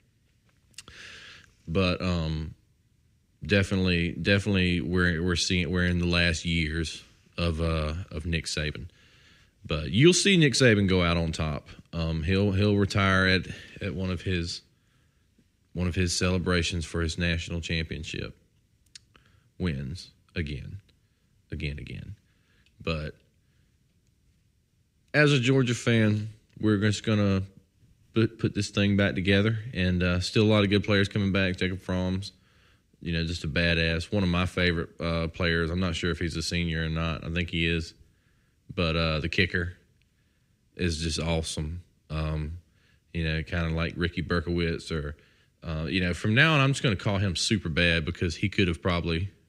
but um definitely definitely we're we're seeing we're in the last years of uh of Nick Saban but you'll see Nick Saban go out on top um he'll he'll retire at at one of his one of his celebrations for his national championship wins again again again but as a georgia fan we're just going to Put, put this thing back together and uh, still a lot of good players coming back. Jacob Fromm's, you know, just a badass. One of my favorite uh, players. I'm not sure if he's a senior or not. I think he is. But uh, the kicker is just awesome. Um, you know, kind of like Ricky Berkowitz. Or, uh, you know, from now on, I'm just going to call him super bad because he could have probably